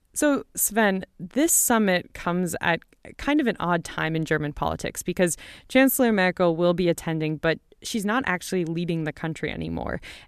So, Sven, this summit comes at kind of an odd time in German politics because Chancellor Merkel will be attending, but She's not actually leading the country anymore